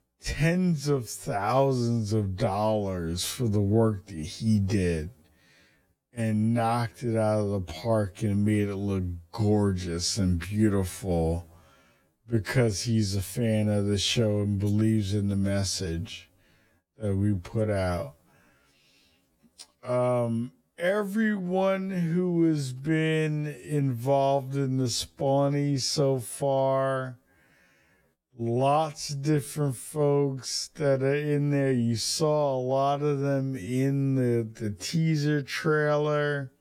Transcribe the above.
tens of thousands of dollars for the work that he did and knocked it out of the park and made it look gorgeous and beautiful because he's a fan of the show and believes in the message that we put out um, everyone who has been involved in the spawny so far lots of different folks that are in there you saw a lot of them in the the teaser trailer